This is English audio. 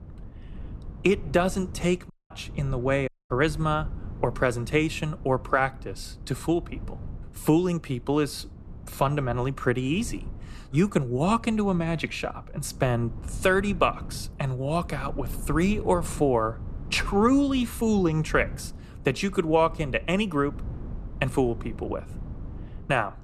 It doesn't take much in the way charisma or presentation or practice to fool people. Fooling people is. Fundamentally, pretty easy. You can walk into a magic shop and spend 30 bucks and walk out with three or four truly fooling tricks that you could walk into any group and fool people with. Now,